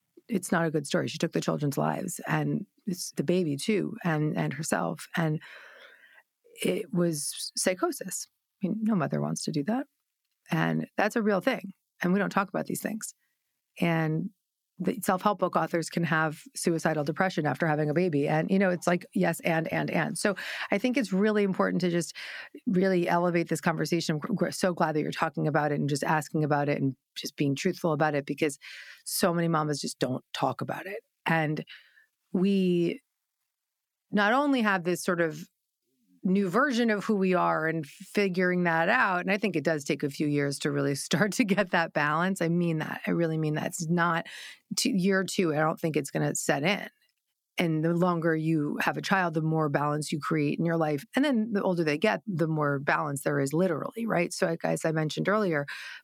it's not a good story she took the children's lives and it's the baby too and and herself and it was psychosis i mean no mother wants to do that and that's a real thing and we don't talk about these things and the self-help book authors can have suicidal depression after having a baby and you know it's like yes and and and so i think it's really important to just really elevate this conversation we're so glad that you're talking about it and just asking about it and just being truthful about it because so many mamas just don't talk about it and we not only have this sort of new version of who we are and figuring that out and i think it does take a few years to really start to get that balance i mean that i really mean that's not to, year two i don't think it's going to set in and the longer you have a child the more balance you create in your life and then the older they get the more balance there is literally right so like, as i mentioned earlier